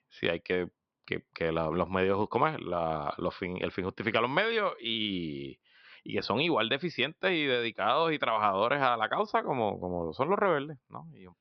Si hay que que, que la, los medios, ¿cómo es? La, los fin, el fin justifica a los medios y que y son igual de eficientes y dedicados y trabajadores a la causa como, como son los rebeldes. ¿no? Y un